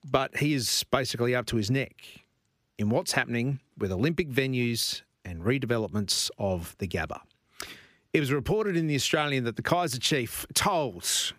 but he is basically up to his neck in what's happening with Olympic venues and redevelopments of the GABA. It was reported in The Australian that the Kaiser Chief told